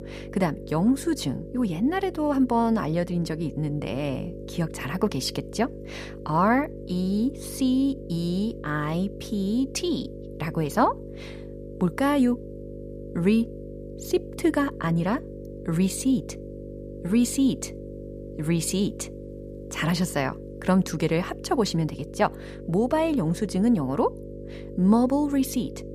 그 다음 영수증. 이거 옛날에도 한번 알려드린 적이 있는데 기억 잘 하고 계시겠죠? r e c e i p t 라고 해서 뭘까요? r e c i p 가 아니라 receipt, receipt, receipt. 잘하셨어요. 그럼 두 개를 합쳐 보시면 되겠죠. 모바일 영수증은 영어로 mobile receipt